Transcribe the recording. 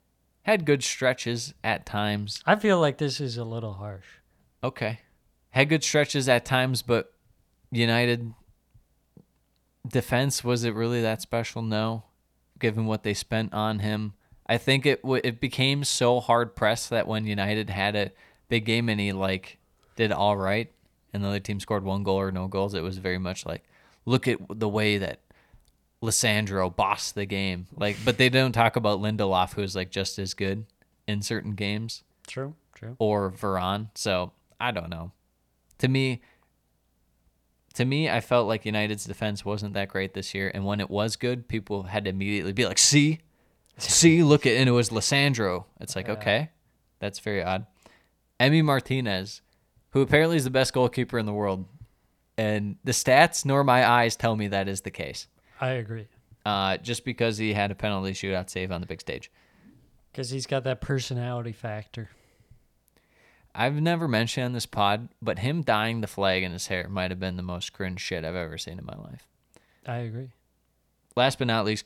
Had good stretches at times. I feel like this is a little harsh. Okay. Had good stretches at times, but... United defense was it really that special? No, given what they spent on him, I think it w- it became so hard pressed that when United had a big game and he like did all right, and the other team scored one goal or no goals, it was very much like, look at the way that Lissandro bossed the game. Like, but they don't talk about Lindelof, who is like just as good in certain games. True, true. Or Varane. So I don't know. To me. To me, I felt like United's defense wasn't that great this year. And when it was good, people had to immediately be like, see, see, look at, it. and it was Lissandro. It's like, yeah. okay, that's very odd. Emmy Martinez, who apparently is the best goalkeeper in the world, and the stats nor my eyes tell me that is the case. I agree. Uh, just because he had a penalty shootout save on the big stage. Because he's got that personality factor i've never mentioned on this pod but him dyeing the flag in his hair might have been the most cringe shit i've ever seen in my life i agree. last but not least